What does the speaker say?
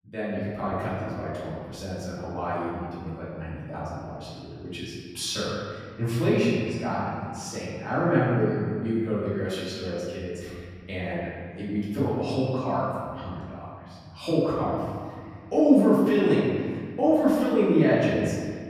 then you could probably cut these by 20%. So in Hawaii, you'd need to make like $90,000 a year, which is absurd. Inflation has gotten insane. I remember when we would go to the grocery store as kids and we'd fill up a whole cart for $100, whole cart, overfilling, overfilling the edges.